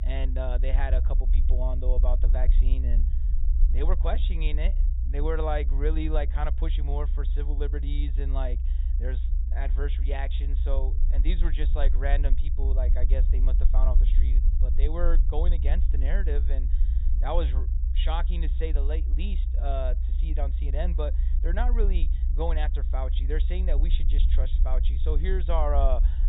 and uh, they had a couple people on though about the vaccine and they were questioning it they were like really like kind of pushing more for civil liberties and like there's adverse reactions so and these were just like random people like i guess they must have found off the street but they were going against the narrative and that was r- shocking to say the least uh, to see it on cnn but they're not really going after fauci they're saying that we should just trust fauci so here's our uh,